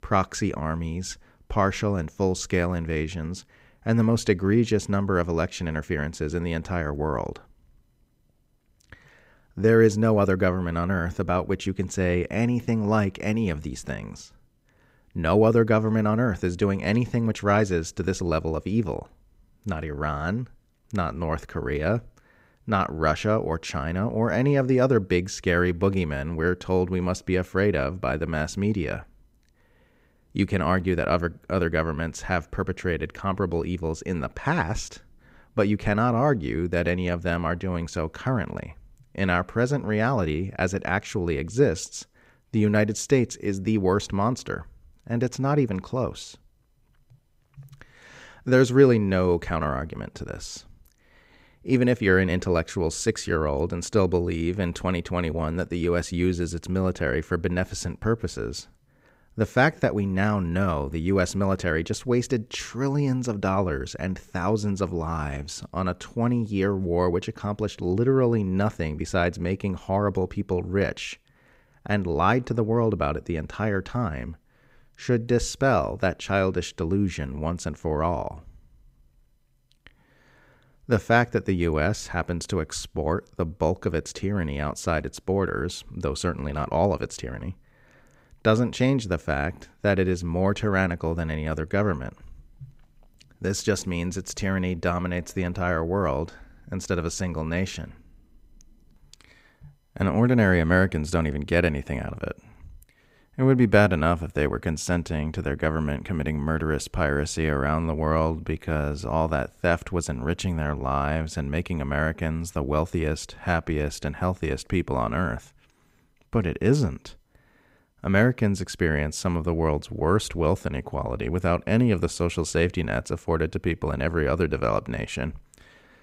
proxy armies, partial and full scale invasions. And the most egregious number of election interferences in the entire world. There is no other government on earth about which you can say anything like any of these things. No other government on earth is doing anything which rises to this level of evil. Not Iran, not North Korea, not Russia or China or any of the other big scary boogeymen we're told we must be afraid of by the mass media. You can argue that other, other governments have perpetrated comparable evils in the past, but you cannot argue that any of them are doing so currently. In our present reality, as it actually exists, the United States is the worst monster, and it's not even close. There's really no counterargument to this. Even if you're an intellectual six year old and still believe in 2021 that the US uses its military for beneficent purposes, the fact that we now know the US military just wasted trillions of dollars and thousands of lives on a 20 year war which accomplished literally nothing besides making horrible people rich and lied to the world about it the entire time should dispel that childish delusion once and for all. The fact that the US happens to export the bulk of its tyranny outside its borders, though certainly not all of its tyranny, doesn't change the fact that it is more tyrannical than any other government. This just means its tyranny dominates the entire world instead of a single nation. And ordinary Americans don't even get anything out of it. It would be bad enough if they were consenting to their government committing murderous piracy around the world because all that theft was enriching their lives and making Americans the wealthiest, happiest, and healthiest people on earth. But it isn't. Americans experience some of the world's worst wealth inequality without any of the social safety nets afforded to people in every other developed nation.